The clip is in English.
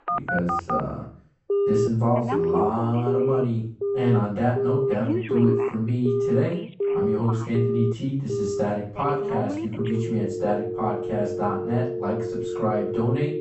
because uh, this involves a lot of money and on that note that'll do it for me today I'm your host, Anthony T. This is Static Podcast. You can reach me at staticpodcast.net. Like, subscribe, donate.